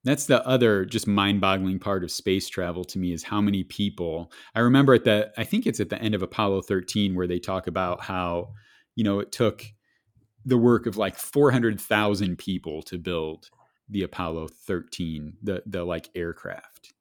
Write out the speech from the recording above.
that's the other just mind boggling part of space travel to me is how many people I remember at the I think it's at the end of Apollo thirteen where they talk about how, you know, it took the work of like four hundred thousand people to build the Apollo 13 the the like aircraft